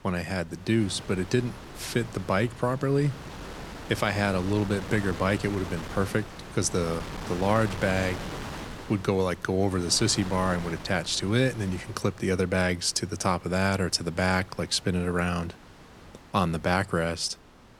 when I had the deuce but it didn't fit the bike properly. If I had a little bit bigger bike it would have been perfect because the the large bag would go like go over the sissy bar and would attach to it and then you can clip the other bags to the top of that or to the back like spin it around on the backrest.